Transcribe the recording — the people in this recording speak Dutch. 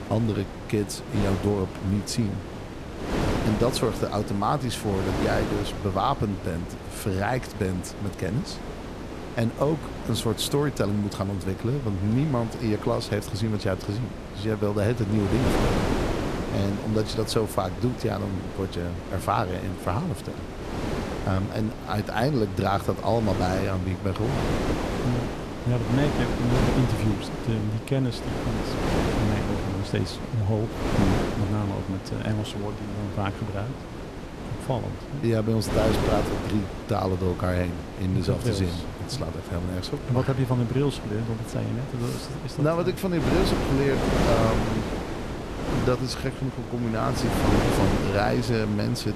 andere kids in jouw dorp niet zien. En dat zorgt er automatisch voor dat jij dus bewapend bent, verrijkt bent met kennis. En ook een soort storytelling moet gaan ontwikkelen. Want niemand in je klas heeft gezien wat jij hebt gezien. Dus jij wilde hele tijd nieuwe dingen vertellen. En omdat je dat zo vaak doet, ja, dan word je ervaren in verhalen vertellen. Um, en uiteindelijk draagt dat allemaal bij aan wie ik ben geworden. Ja, ja dat merk je ook in heel veel interviews. Dat, uh, die kennis die komt in mijn ogen dan steeds omhoog. Mm. Met name ook met uh, Engelse woorden, die je dan vaak gebruikt. Opvallend. Ja. ja, bij ons thuis praten we ook drie talen door elkaar heen in Hoe dezelfde zin. Het slaat ja. echt helemaal nergens op. En wat maar. heb je van brils geleerd? Want dat zei je net. Is dat, is dat, nou, uh... wat ik van die brils heb geleerd, um, dat is gek genoeg een combinatie van, van reizen, mensen,